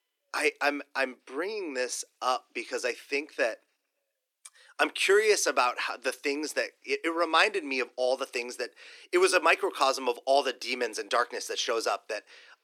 I, I'm, I'm bringing this up because i think that i'm curious about how the things that it, it reminded me of all the things that it was a microcosm of all the demons and darkness that shows up that